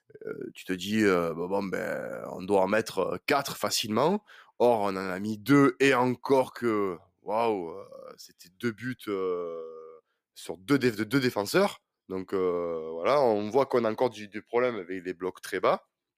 euh, tu te dis euh, bah, bon ben on doit en mettre quatre facilement. Or on en a mis deux et encore que waouh c'était deux buts euh, sur deux, dé- deux défenseurs. Donc euh, voilà on voit qu'on a encore du, du problème avec les blocs très bas.